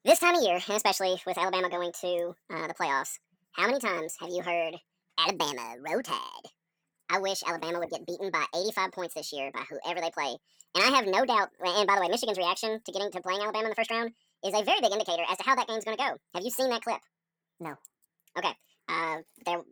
This time of year, and especially with Alabama going to uh, the playoffs, how many times have you heard Alabama rotad? I wish Alabama would get beaten by 85 points this year by whoever they play. And I have no doubt. And by the way, Michigan's reaction to getting to playing Alabama in the first round is a very big indicator as to how that game's going to go. Have you seen that clip? No. Okay. Uh, there,